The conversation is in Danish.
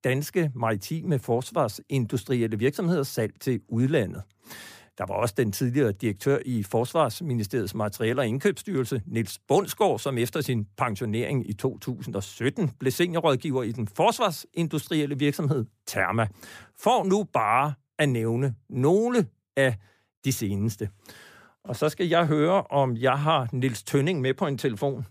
danske maritime forsvarsindustrielle virksomheder salg til udlandet. Der var også den tidligere direktør i Forsvarsministeriets materiel- og indkøbsstyrelse, Niels Bundsgaard, som efter sin pensionering i 2017 blev seniorrådgiver i den forsvarsindustrielle virksomhed Therma. For nu bare at nævne nogle af de seneste. Og så skal jeg høre, om jeg har Niels Tønning med på en telefon.